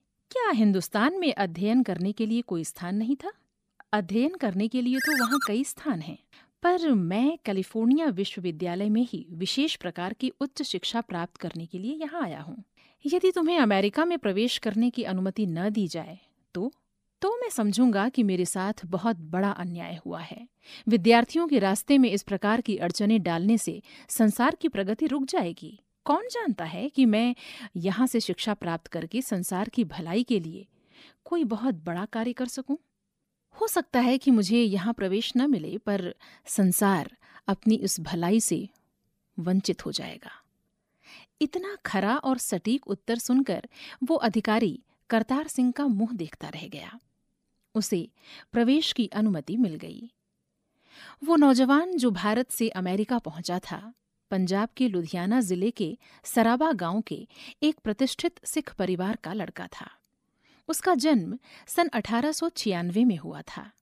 क्या हिंदुस्तान में अध्ययन करने के लिए कोई स्थान नहीं था अध्ययन करने के लिए तो वहाँ कई स्थान हैं पर मैं कैलिफोर्निया विश्वविद्यालय में ही विशेष प्रकार की उच्च शिक्षा प्राप्त करने के लिए यहाँ आया हूँ यदि तुम्हें अमेरिका में प्रवेश करने की अनुमति न दी जाए तो तो मैं समझूंगा कि मेरे साथ बहुत बड़ा अन्याय हुआ है विद्यार्थियों के रास्ते में इस प्रकार की अड़चने डालने से संसार की प्रगति रुक जाएगी कौन जानता है कि मैं यहां से शिक्षा प्राप्त करके संसार की भलाई के लिए कोई बहुत बड़ा कार्य कर सकूं? हो सकता है कि मुझे यहाँ प्रवेश न मिले पर संसार अपनी उस भलाई से वंचित हो जाएगा इतना खरा और सटीक उत्तर सुनकर वो अधिकारी करतार सिंह का मुंह देखता रह गया उसे प्रवेश की अनुमति मिल गई वो नौजवान जो भारत से अमेरिका पहुंचा था पंजाब के लुधियाना जिले के सराबा गांव के एक प्रतिष्ठित सिख परिवार का लड़का था उसका जन्म सन अठारह में हुआ था